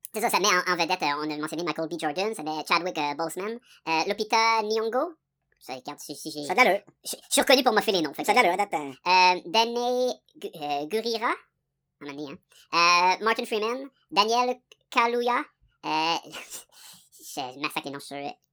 ouais. euh, c'est ça ça met en, en vedette, euh, on a mentionné Michael B. Jordan, ça met Chadwick euh, Boseman, euh, Lopita Nyongo. Ça regarde si, si j'ai. Ça de la lue. Je, je suis reconnu pour moffer les noms. C'est de l'allure. Danny Gurira. Andy, hein. euh, Martin Freeman. Daniel Kaluya. Euh, je massacre les noms. Je...